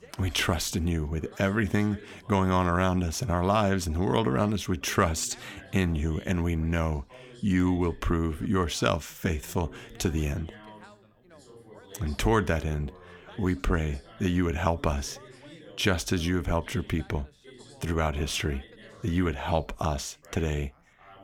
We trust in you with everything going on around us in our lives and the world around us. We trust in you and we know you will prove yourself faithful to the end. And toward that end, we pray that you would help us just as you have helped your people throughout history, that you would help us today